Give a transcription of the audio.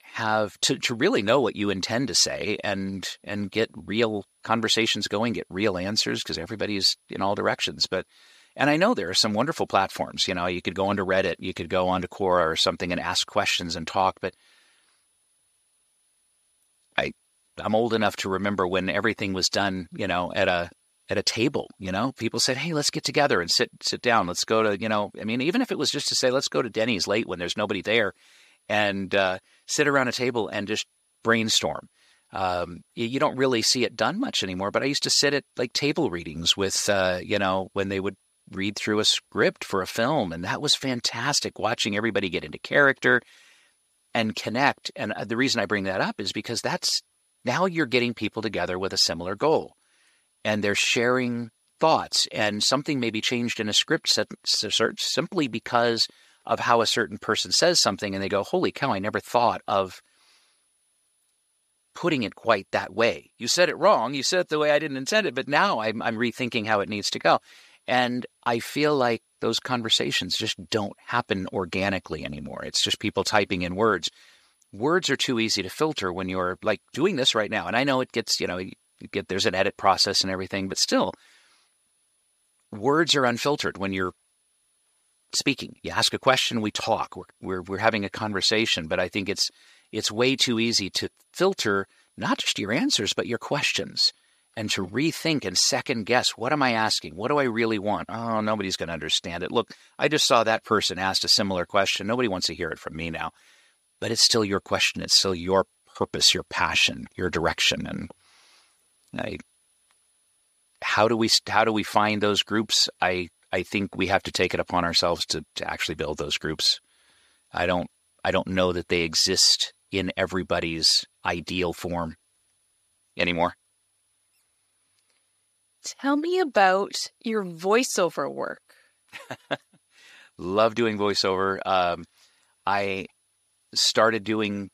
have to, to really know what you intend to say and and get real conversations going, get real answers because everybody's in all directions, but. And I know there are some wonderful platforms. You know, you could go onto Reddit, you could go on to Quora or something, and ask questions and talk. But I, I'm old enough to remember when everything was done. You know, at a at a table. You know, people said, "Hey, let's get together and sit sit down. Let's go to you know. I mean, even if it was just to say, let's go to Denny's late when there's nobody there, and uh, sit around a table and just brainstorm. Um, you don't really see it done much anymore. But I used to sit at like table readings with uh, you know when they would. Read through a script for a film. And that was fantastic watching everybody get into character and connect. And the reason I bring that up is because that's now you're getting people together with a similar goal and they're sharing thoughts. And something may be changed in a script set, set, set, simply because of how a certain person says something. And they go, Holy cow, I never thought of putting it quite that way. You said it wrong. You said it the way I didn't intend it, but now I'm, I'm rethinking how it needs to go and i feel like those conversations just don't happen organically anymore it's just people typing in words words are too easy to filter when you're like doing this right now and i know it gets you know you get there's an edit process and everything but still words are unfiltered when you're speaking you ask a question we talk we're, we're, we're having a conversation but i think it's it's way too easy to filter not just your answers but your questions and to rethink and second guess, what am I asking? What do I really want? Oh nobody's going to understand it. Look, I just saw that person asked a similar question. Nobody wants to hear it from me now, but it's still your question. It's still your purpose, your passion, your direction and I, how do we, how do we find those groups? I, I think we have to take it upon ourselves to, to actually build those groups. I don't I don't know that they exist in everybody's ideal form anymore tell me about your voiceover work. Love doing voiceover. Um, I started doing